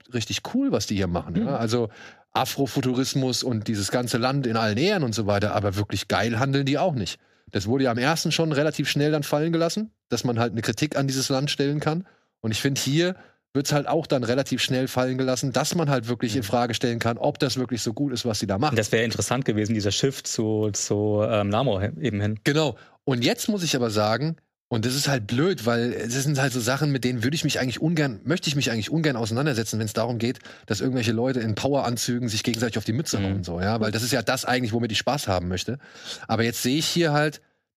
richtig cool, was die hier machen? Mhm. Ja, also Afrofuturismus und dieses ganze Land in allen ehren und so weiter, aber wirklich geil handeln die auch nicht. Das wurde ja am ersten schon relativ schnell dann fallen gelassen, dass man halt eine Kritik an dieses Land stellen kann. Und ich finde, hier wird es halt auch dann relativ schnell fallen gelassen, dass man halt wirklich mhm. in Frage stellen kann, ob das wirklich so gut ist, was sie da machen. Das wäre interessant gewesen, dieser Shift zu, zu ähm, Namo eben hin. Genau. Und jetzt muss ich aber sagen, und das ist halt blöd, weil es sind halt so Sachen, mit denen würde ich mich eigentlich ungern, möchte ich mich eigentlich ungern auseinandersetzen, wenn es darum geht, dass irgendwelche Leute in Poweranzügen sich gegenseitig auf die Mütze mhm. haben und so, ja, weil das ist ja das eigentlich, womit die Spaß haben möchte. Aber jetzt sehe ich hier halt